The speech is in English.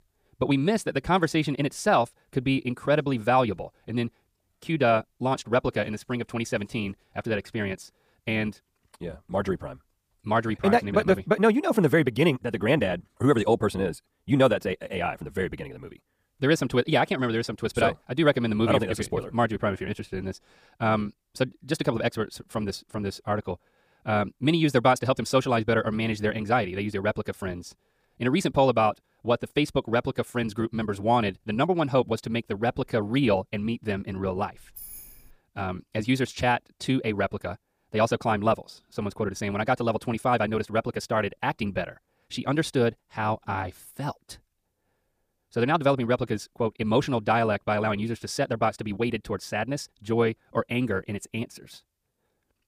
but we missed that the conversation in itself could be incredibly valuable. And then QDA launched Replica in the spring of 2017 after that experience. And. Yeah, Marjorie Prime. Marjorie Prime that, is the name of that the, movie. But no, you know from the very beginning that the granddad, whoever the old person is, you know that's a- a- AI from the very beginning of the movie. There is some twist. Yeah, I can't remember. There is some twist, but so, I, I do recommend the movie. I don't think there's a spoiler, if Marjorie Prime, if you're interested in this. Um, so, just a couple of experts from this from this article. Um, many use their bots to help them socialize better or manage their anxiety. They use their replica friends. In a recent poll about. What the Facebook replica friends group members wanted, the number one hope was to make the replica real and meet them in real life. Um, as users chat to a replica, they also climb levels. Someone's quoted as saying, When I got to level 25, I noticed replica started acting better. She understood how I felt. So they're now developing Replica's quote emotional dialect by allowing users to set their bots to be weighted towards sadness, joy, or anger in its answers.